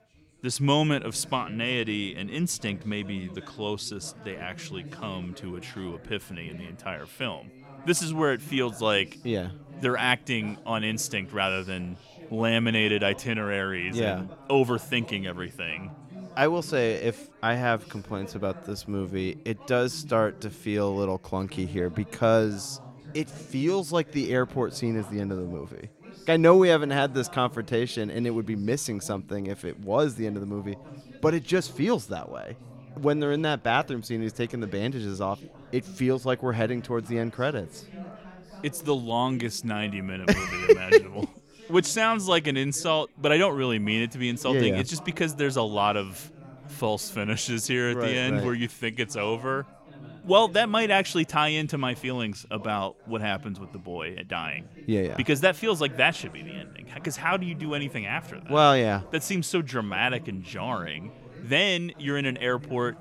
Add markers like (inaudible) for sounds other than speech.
This moment of spontaneity and instinct may be the closest they actually come to a true epiphany in the entire film. This is where it feels like. Yeah. They're acting on instinct rather than laminated itineraries yeah. and overthinking everything. I will say, if I have complaints about this movie, it does start to feel a little clunky here because it feels like the airport scene is the end of the movie. I know we haven't had this confrontation and it would be missing something if it was the end of the movie, but it just feels that way. When they're in that bathroom scene, and he's taking the bandages off. It feels like we're heading towards the end credits. It's the longest 90 minute movie (laughs) imaginable. Which sounds like an insult, but I don't really mean it to be insulting. Yeah, yeah. It's just because there's a lot of false finishes here at right, the end right. where you think it's over. Well, that might actually tie into my feelings about what happens with the boy dying. Yeah, yeah. Because that feels like that should be the ending. Because how do you do anything after that? Well, yeah. That seems so dramatic and jarring. Then you're in an airport,